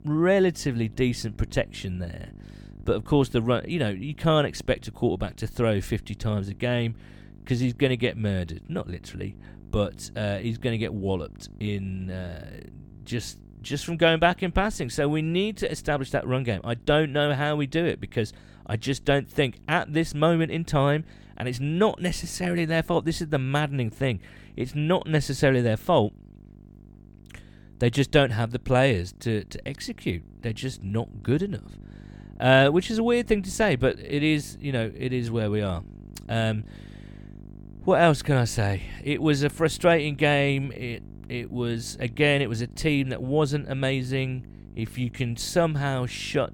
relatively decent protection there. But of course, the run, you know, you can't expect a quarterback to throw fifty times a game because he's going to get murdered—not literally, but uh, he's going to get walloped in uh, just just from going back and passing, so we need to establish that run game, I don't know how we do it, because I just don't think, at this moment in time, and it's not necessarily their fault, this is the maddening thing, it's not necessarily their fault, they just don't have the players to, to execute, they're just not good enough, uh, which is a weird thing to say, but it is, you know, it is where we are, um, what else can I say, it was a frustrating game, it, it was again. It was a team that wasn't amazing. If you can somehow shut